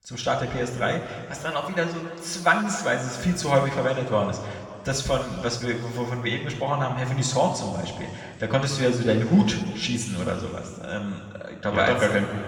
Zum Start der PS3, was dann auch wieder so zwangsweise viel zu häufig verwendet worden ist. Das von, was wir, wovon wir eben gesprochen haben, Heavenly Sword zum Beispiel. Da konntest du ja so deinen Hut schießen oder sowas. Ähm, ich glaube... Die hat als, doch gar keinen Hut.